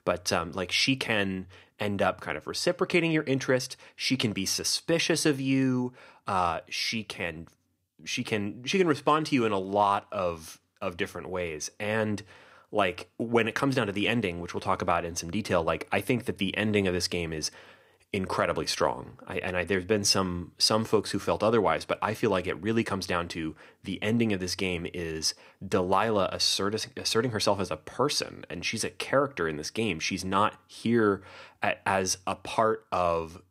but um, like she can end up kind of reciprocating your interest she can be suspicious of you uh, she can she can she can respond to you in a lot of of different ways and like when it comes down to the ending which we'll talk about in some detail like i think that the ending of this game is incredibly strong I, and I, there's been some some folks who felt otherwise but i feel like it really comes down to the ending of this game is delilah asserti- asserting herself as a person and she's a character in this game she's not here at, as a part of